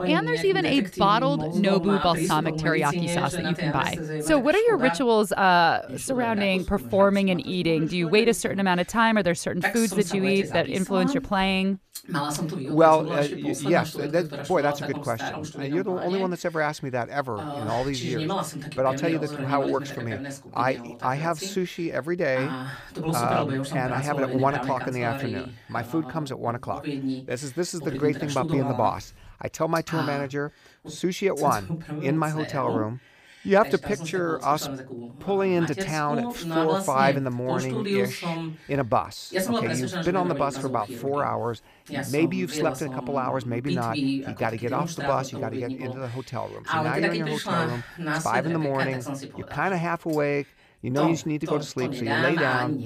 And there's even a bottled Nobu balsamic teriyaki sauce that you can buy. So what are your rituals uh, surrounding performing and eating? Do you wait a certain amount of time? Are there certain foods that you eat that influence your playing? Well, uh, y- yes, that's, boy, that's a good question. you're the only one that's ever asked me that ever in all these years. but I'll tell you that, how it works for me. I, I have sushi every day um, and I have it at one o'clock in the afternoon. My food comes at one o'clock. This is this is the great thing about being the boss. I tell my tour manager sushi at one in my hotel room, you have to picture us pulling into town at four or five in the morning ish in a bus, okay? You've been on the bus for about four hours. Maybe you've slept in a couple hours, maybe not. You got to get off the bus. you got to get into the hotel room. So now you're in your hotel room. It's five in the morning. You're kind of half awake. You know you just need to go to sleep. so you lay down,